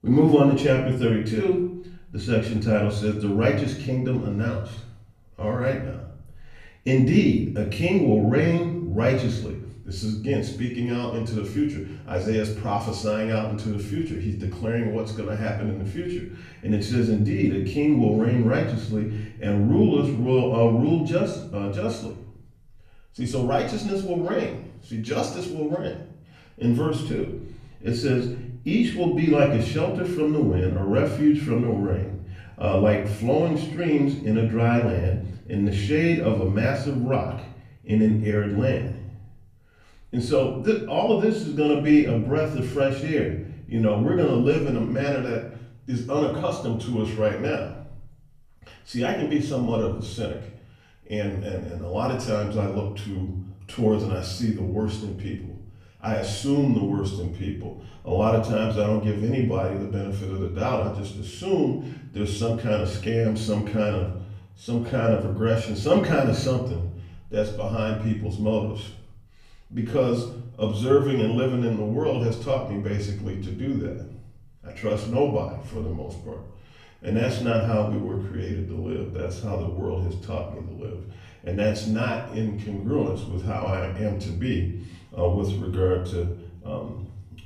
We move on to chapter 32. The section title says The Righteous Kingdom Announced. All right, now. Indeed, a king will reign righteously. This is, again, speaking out into the future. Isaiah's prophesying out into the future. He's declaring what's going to happen in the future. And it says, Indeed, a king will reign righteously, and rulers will uh, rule just, uh, justly. See, so righteousness will reign. See, justice will reign. In verse 2, it says, Each will be like a shelter from the wind, a refuge from the rain, uh, like flowing streams in a dry land, in the shade of a massive rock in an arid land and so th- all of this is going to be a breath of fresh air you know we're going to live in a manner that is unaccustomed to us right now see i can be somewhat of a cynic and, and, and a lot of times i look to, towards and i see the worst in people i assume the worst in people a lot of times i don't give anybody the benefit of the doubt i just assume there's some kind of scam some kind of some kind of aggression some kind of something that's behind people's motives because observing and living in the world has taught me basically to do that. I trust nobody for the most part. And that's not how we were created to live. That's how the world has taught me to live. And that's not in congruence with how I am to be uh, with regard to um,